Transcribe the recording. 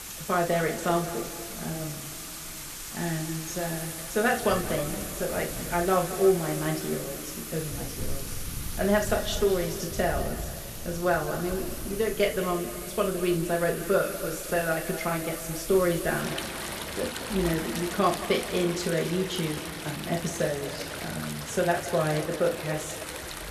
by their example um, and uh, so that's one thing so like i love all my 90 year olds over 90 year olds and they have such stories to tell as as well i mean you don't get them on it's one of the reasons i wrote the book was so that i could try and get some stories down that you know that you can't fit into a youtube um, episode um, so that's why the book has